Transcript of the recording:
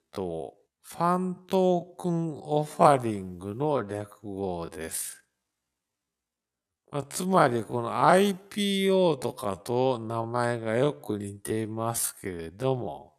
と、ファントークンオファリングの略語です。つまり、この IPO とかと名前がよく似ていますけれども